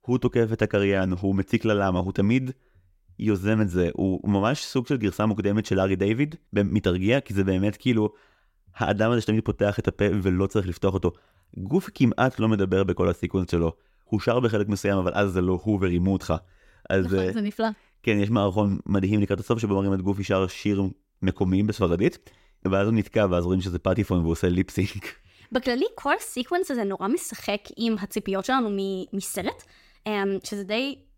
הוא תוקף את הקריין, הוא מציק ללמה, יוזם את זה הוא ממש סוג של גרסה מוקדמת של ארי דיוויד מתרגיע כי זה באמת כאילו האדם הזה שתמיד פותח את הפה ולא צריך לפתוח אותו. גוף כמעט לא מדבר בכל הסיכוונס שלו. הוא שר בחלק מסוים אבל אז זה לא הוא ורימו אותך. אז נכון, uh, זה נפלא. כן יש מערכון מדהים לקראת הסוף שבו אומרים את גוף ישר שיר מקומי בספרדית ואז הוא נתקע ואז רואים שזה פטיפון עושה ליפסינג. בכללי כל הסיכוונס הזה נורא משחק עם הציפיות שלנו מסרט שזה די.